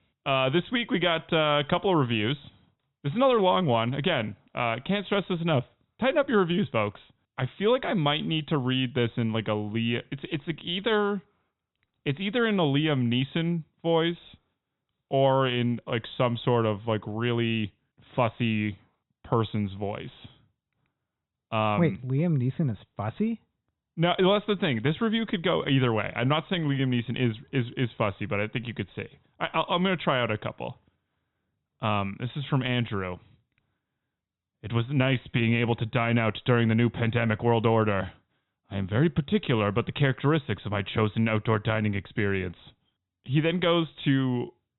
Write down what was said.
Uh, this week we got uh, a couple of reviews. This is another long one. Again, uh, can't stress this enough. Tighten up your reviews, folks. I feel like I might need to read this in like a li- It's it's like either it's either in a Liam Neeson voice or in like some sort of like really fussy person's voice. Wait, Liam Neeson is fussy. No, that's the thing. This review could go either way. I'm not saying Liam Neeson is is, is fussy, but I think you could see. I, I'm gonna try out a couple. Um, this is from Andrew. It was nice being able to dine out during the new pandemic world order. I am very particular about the characteristics of my chosen outdoor dining experience. He then goes to